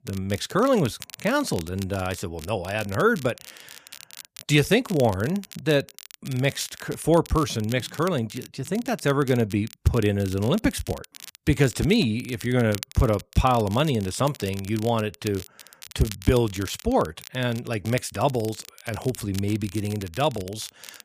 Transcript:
the mixed curling was canceled? And uh, I said, well, no, I hadn't heard. But do you think, Warren, that mixed four person mixed curling, do you, do you think that's ever going to be put in as an Olympic sport? Because to me, if you're going to put a pile of money into something, you'd want it to to build your sport and like mix doubles and hopefully maybe getting into doubles.